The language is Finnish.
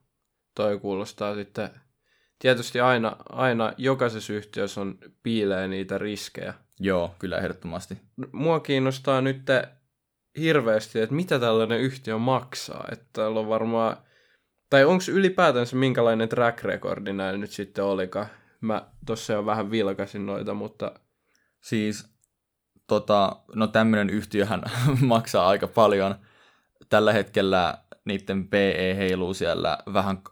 toi kuulostaa sitten... Tietysti aina, aina jokaisessa yhtiössä on piilee niitä riskejä. Joo, kyllä ehdottomasti. Mua kiinnostaa nyt hirveästi, että mitä tällainen yhtiö maksaa. Että täällä on varmaan tai onko ylipäätänsä minkälainen track record nyt sitten olika? Mä tossa jo vähän vilkasin noita, mutta... Siis, tota, no tämmönen yhtiöhän maksaa aika paljon. Tällä hetkellä niiden PE heiluu siellä vähän